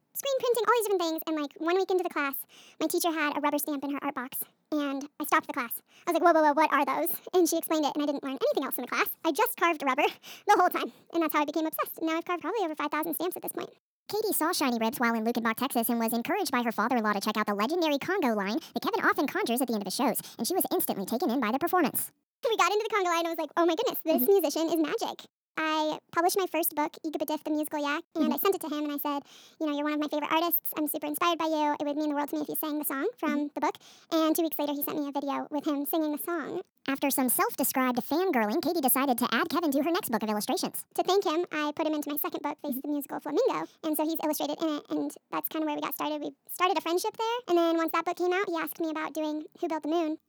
Screen printing, all these different things. And like one week into the class, my teacher had a rubber stamp in her art box, and I stopped the class. I was like, whoa, whoa, whoa, what are those? And she explained it, and I didn't learn anything else in the class. I just carved rubber the whole time. And that's how I became obsessed. Now I've carved probably over 5,000 stamps at this point. Katie saw Shiny Ribs while in Lukenbach, Texas, and was encouraged by her father-in-law to check out the legendary Congo line that Kevin often conjures at the end of his shows. And she was instantly taken in by their performance. We got into the Congo line and I was like, oh my goodness, this mm-hmm. musician is magic. I published my first book, Igbediff the Musical Yak, and mm-hmm. I sent it to him and I said... You know you're one of my favorite artists. I'm super inspired by you. It would mean the world to me if you sang the song from mm-hmm. the book. And two weeks later, he sent me a video with him singing the song. After some self-described fangirling, Katie decided to add Kevin to her next book of illustrations. To thank him, I put him into my second book, Face mm-hmm. the Musical Flamingo, and so he's illustrated in it. And that's kind of where we got started. We. Started a friendship there. And then once that book came out, he asked me about doing Who Built the Moon.